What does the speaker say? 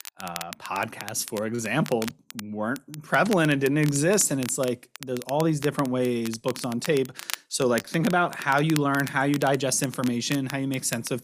uh, podcasts, for example, weren't prevalent and didn't exist. And it's like there's all these different ways books on tape. So, like, think about how you learn, how you digest information, how you make sense of